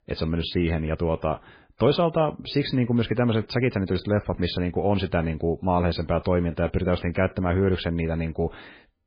Et se on mennyt siihen. Ja tuota, toisaalta siksi niin kuin myöskin tämmöiset tyyliset leffat, missä niin kuin on sitä niin kuin maalheisempää toimintaa ja pyritään käyttämään hyödyksen niitä niin